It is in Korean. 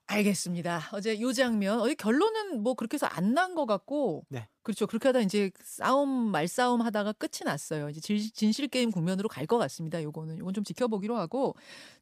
알겠습니다. 어제 이 장면 어제 결론은 뭐 그렇게 해서 안난것 같고 네. 그렇죠. 그렇게 하다가 이제 싸움 말 싸움 하다가 끝이 났어요. 이제 진실, 진실 게임 국면으로 갈것 같습니다. 요거는 이건 좀 지켜보기로 하고